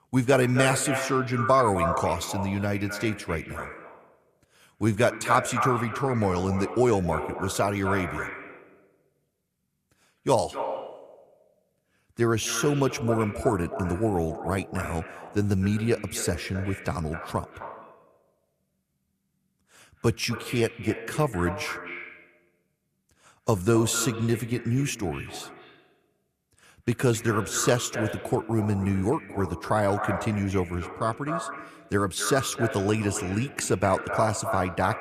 We've got a massive surge in borrowing costs in the United States right now. We've got topsy turvy turmoil in the oil market with Saudi Arabia. Y'all, there is so much more important in the world right now than the media obsession with Donald Trump. But you can't get coverage of those significant news stories because they're obsessed with the courtroom in New York where the trial continues over his properties. They're obsessed with the latest leaks about the classified